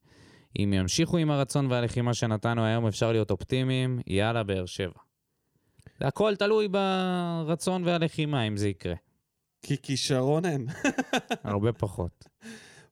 אם ימשיכו עם הרצון והלחימה שנתנו היום אפשר להיות אופטימיים, יאללה באר שבע. הכל תלוי ברצון והלחימה אם זה יקרה. כי כישרון הם. הרבה פחות.